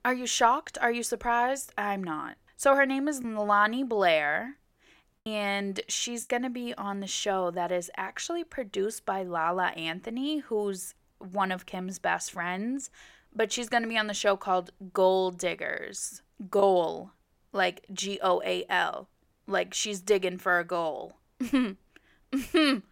Are you shocked? Are you surprised? I'm not. So her name is Lonnie Blair, and she's gonna be on the show that is actually produced by Lala Anthony, who's one of Kim's best friends. But she's gonna be on the show called Goal Diggers. Goal, like G O A L, like she's digging for a goal.